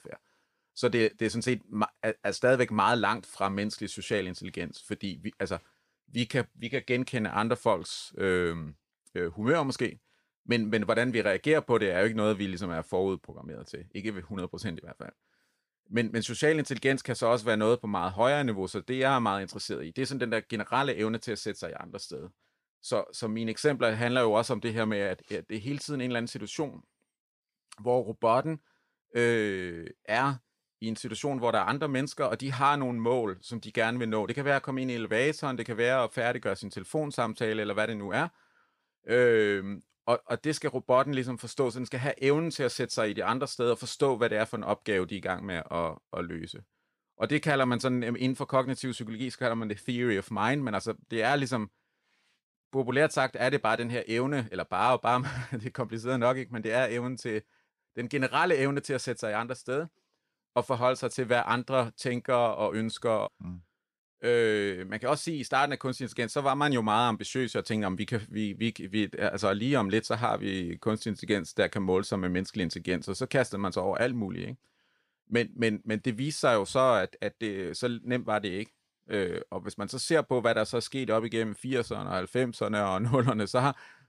Så det, det er sådan set stadigvæk meget langt fra menneskelig social intelligens, fordi vi, altså, vi, kan, vi kan genkende andre folks øh, humør måske, men, men hvordan vi reagerer på det, er jo ikke noget, vi ligesom er forudprogrammeret til. Ikke ved 100% i hvert fald. Men, men social intelligens kan så også være noget på meget højere niveau, så det jeg er jeg meget interesseret i. Det er sådan den der generelle evne til at sætte sig i andre steder. Så, så mine eksempler handler jo også om det her med, at, at det er hele tiden en eller anden situation, hvor robotten øh, er i en situation, hvor der er andre mennesker, og de har nogle mål, som de gerne vil nå. Det kan være at komme ind i elevatoren, det kan være at færdiggøre sin telefonsamtale, eller hvad det nu er. Øh, og, og, det skal robotten ligesom forstå, så den skal have evnen til at sætte sig i de andre steder og forstå, hvad det er for en opgave, de er i gang med at, at, at, løse. Og det kalder man sådan, inden for kognitiv psykologi, så kalder man det the theory of mind, men altså, det er ligesom, populært sagt, er det bare den her evne, eller bare og bare, det er kompliceret nok, ikke? men det er evnen til, den generelle evne til at sætte sig i andre steder og forholde sig til, hvad andre tænker og ønsker. Mm. Øh, man kan også sige, at i starten af kunstig intelligens, så var man jo meget ambitiøs og tænkte, at vi kan, vi, vi, vi altså, lige om lidt, så har vi kunstig intelligens, der kan måle sig med menneskelig intelligens, og så kastede man sig over alt muligt. Ikke? Men, men, men det viste sig jo så, at, at det, så nemt var det ikke. Øh, og hvis man så ser på, hvad der så er sket op igennem 80'erne og 90'erne og 0'erne, så har,